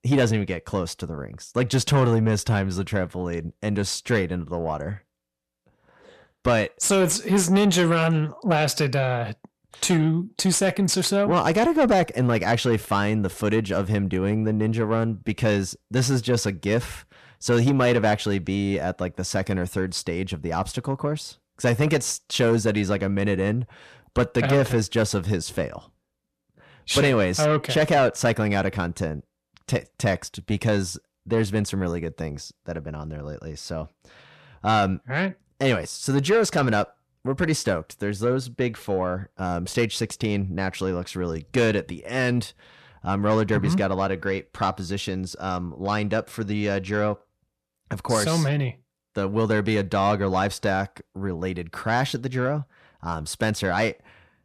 he doesn't even get close to the rings like just totally mistimes the trampoline and just straight into the water but so it's, his ninja run lasted uh, two, two seconds or so well i gotta go back and like actually find the footage of him doing the ninja run because this is just a gif so he might have actually be at like the second or third stage of the obstacle course because I think it shows that he's like a minute in, but the okay. GIF is just of his fail. Sure. But anyways, okay. check out cycling out of content t- text because there's been some really good things that have been on there lately. So, um, All right. anyways, so the giro's coming up. We're pretty stoked. There's those big four. Um, stage sixteen naturally looks really good at the end. Um, roller derby's mm-hmm. got a lot of great propositions um, lined up for the uh, giro. Of course. So many. The will there be a dog or livestock related crash at the Juro? Um, Spencer, I